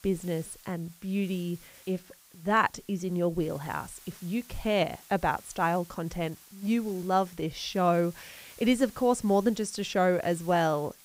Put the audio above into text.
business, and beauty. If that is in your wheelhouse, if you care about style content, you will love this show. It is, of course, more than just a show, as well.